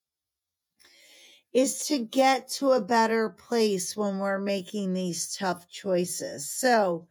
is to get to a better place when we're making these tough choices. So,